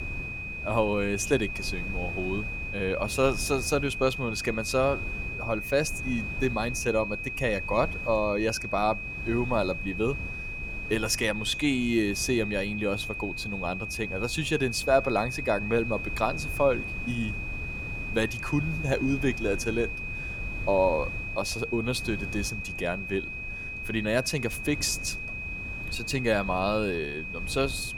Og øh, slet ikke kan synge overhovedet øh, Og så, så, så er det jo spørgsmålet Skal man så holde fast i det mindset om At det kan jeg godt Og jeg skal bare øve mig eller blive ved eller skal jeg måske øh, se, om jeg egentlig også var god til nogle andre ting. Og der synes jeg, det er en svær balancegang mellem at begrænse folk i, hvad de kunne have udviklet af talent, og, og så understøtte det, som de gerne vil. Fordi når jeg tænker fixed, så tænker jeg meget, øh, så,